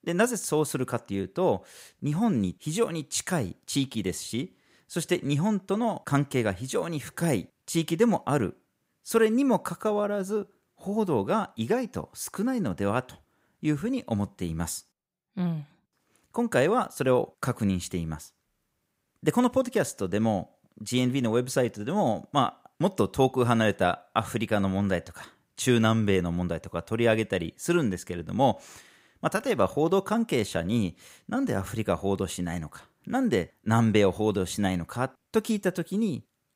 でなぜそうするかというと日本に非常に近い地域ですしそして日本との関係が非常に深い地域でもあるそれにもかかわらず報道が意外と少ないのではというふうに思っています、うん、今回はそれを確認していますでこのポッドキャストでも GNB のウェブサイトでも、まあ、もっと遠く離れたアフリカの問題とか中南米の問題とか取り上げたりするんですけれども、まあ、例えば報道関係者に何でアフリカ報道しないのかなんで南米を報道しないのかと聞いた時に「い